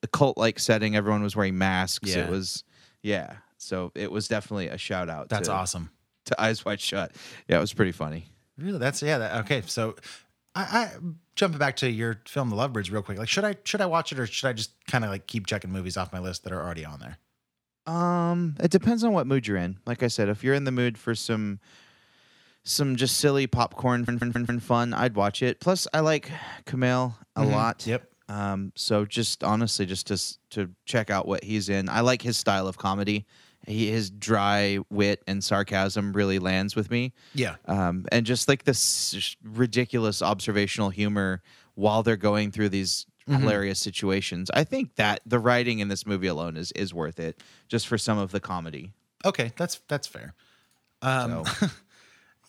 cult cult-like setting, everyone was wearing masks. Yeah. It was yeah. So it was definitely a shout-out. That's to, awesome. To eyes wide shut. Yeah, it was pretty funny. Really? That's yeah, that, okay. So I, I jumping back to your film The Lovebirds real quick, like should I should I watch it or should I just kind of like keep checking movies off my list that are already on there? Um, it depends on what mood you're in. Like I said, if you're in the mood for some some just silly popcorn fun, I'd watch it. Plus, I like Camille a mm-hmm. lot. yep. um, so just honestly, just to to check out what he's in. I like his style of comedy. He, his dry wit and sarcasm really lands with me. Yeah, um, and just like this sh- ridiculous observational humor while they're going through these hilarious mm-hmm. situations, I think that the writing in this movie alone is is worth it, just for some of the comedy. Okay, that's that's fair. Um, so,